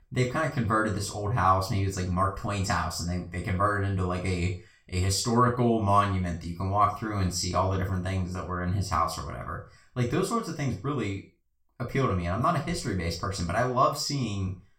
they've kind of converted this old house maybe it's like mark twain's house and they, they converted it into like a, a historical monument that you can walk through and see all the different things that were in his house or whatever like those sorts of things really appeal to me and i'm not a history based person but i love seeing